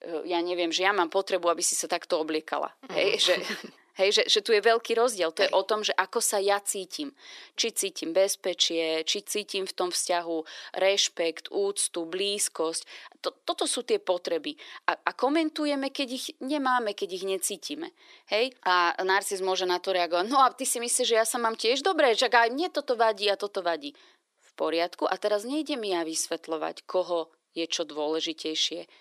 ja neviem, že ja mám potrebu, aby si sa takto obliekala. Mm-hmm. Hej, že Hej, že, že, tu je veľký rozdiel. Hej. To je o tom, že ako sa ja cítim. Či cítim bezpečie, či cítim v tom vzťahu rešpekt, úctu, blízkosť. To, toto sú tie potreby. A, a, komentujeme, keď ich nemáme, keď ich necítime. Hej? A narcis môže na to reagovať. No a ty si myslíš, že ja sa mám tiež dobre, že aj mne toto vadí a toto vadí. V poriadku. A teraz nejde mi ja vysvetľovať, koho je čo dôležitejšie.